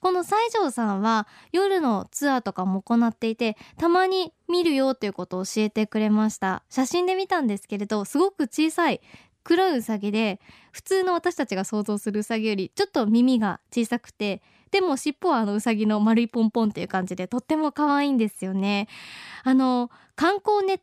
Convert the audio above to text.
この西条さんは夜のツアーとかも行っていてたまに見るよということを教えてくれました写真で見たんですけれどすごく小さい黒いウサギで普通の私たちが想像するウサギよりちょっと耳が小さくてでも尻尾はあのウサギの丸いポンポンっていう感じでとっても可愛いんですよねあの観光ネ